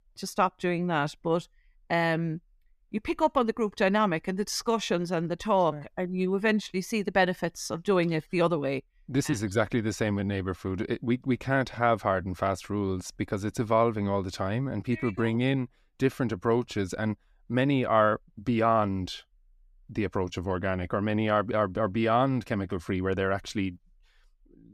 to stop doing that, but. Um, you pick up on the group dynamic and the discussions and the talk right. and you eventually see the benefits of doing it the other way. This and- is exactly the same with neighbor food. It, we, we can't have hard and fast rules because it's evolving all the time and people bring in different approaches and many are beyond the approach of organic or many are are, are beyond chemical free where they're actually